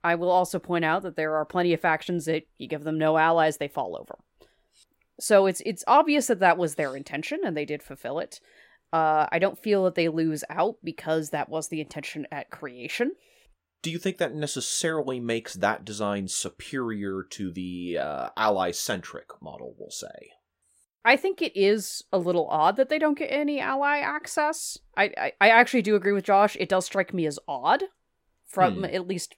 I will also point out that there are plenty of factions that you give them no allies, they fall over. So it's it's obvious that that was their intention and they did fulfill it. Uh, I don't feel that they lose out because that was the intention at creation do you think that necessarily makes that design superior to the uh, ally-centric model we'll say. i think it is a little odd that they don't get any ally access i, I, I actually do agree with josh it does strike me as odd from hmm. at least